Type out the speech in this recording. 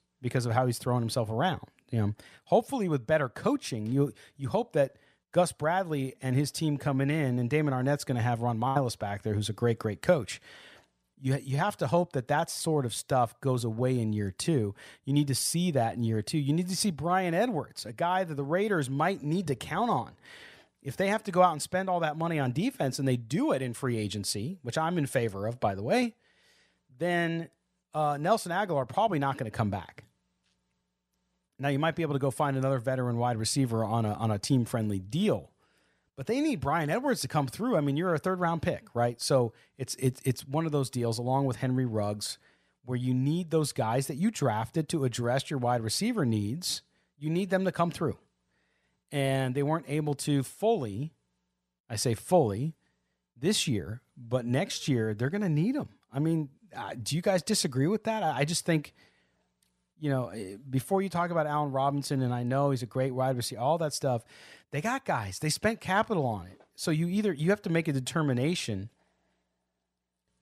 because of how he's throwing himself around. You know, hopefully with better coaching, you, you hope that Gus Bradley and his team coming in, and Damon Arnett's going to have Ron Miles back there, who's a great, great coach. You, you have to hope that that sort of stuff goes away in year two. You need to see that in year two. You need to see Brian Edwards, a guy that the Raiders might need to count on. If they have to go out and spend all that money on defense and they do it in free agency, which I'm in favor of, by the way, then uh, Nelson Aguilar probably not going to come back. Now, you might be able to go find another veteran wide receiver on a, on a team friendly deal, but they need Brian Edwards to come through. I mean, you're a third round pick, right? So it's, it's, it's one of those deals, along with Henry Ruggs, where you need those guys that you drafted to address your wide receiver needs, you need them to come through. And they weren't able to fully, I say fully, this year. But next year, they're going to need them. I mean, do you guys disagree with that? I just think, you know, before you talk about Allen Robinson, and I know he's a great wide receiver, all that stuff, they got guys. They spent capital on it. So you either you have to make a determination: